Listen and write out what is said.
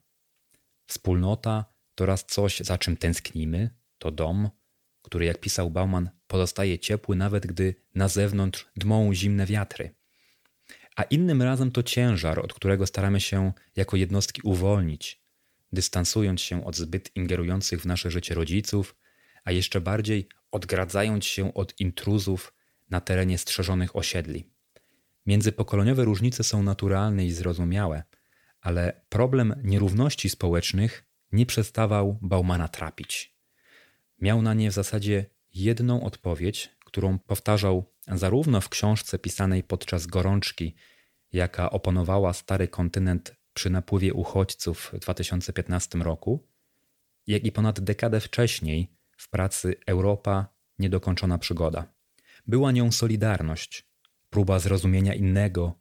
Wspólnota to raz coś, za czym tęsknimy, to dom, który jak pisał Bauman, pozostaje ciepły nawet gdy na zewnątrz dmą zimne wiatry. A innym razem to ciężar, od którego staramy się jako jednostki uwolnić, dystansując się od zbyt ingerujących w nasze życie rodziców, a jeszcze bardziej Odgradzając się od intruzów na terenie strzeżonych osiedli, międzypokoleniowe różnice są naturalne i zrozumiałe, ale problem nierówności społecznych nie przestawał Baumana trapić. Miał na nie w zasadzie jedną odpowiedź, którą powtarzał zarówno w książce pisanej podczas gorączki, jaka oponowała stary kontynent przy napływie uchodźców w 2015 roku, jak i ponad dekadę wcześniej. W pracy Europa, niedokończona przygoda. Była nią solidarność, próba zrozumienia innego,